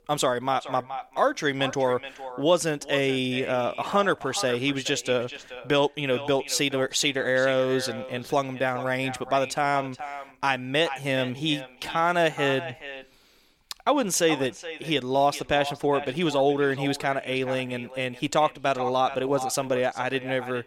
i'm sorry my, my archery mentor wasn't a, uh, a hunter per se he was just a built you know built cedar cedar arrows and, and flung them down range but by the time i met him he kind of had i wouldn't say that he had lost the passion for it but he was older and he was kind of ailing and and he talked about it a lot but it wasn't somebody i, I didn't ever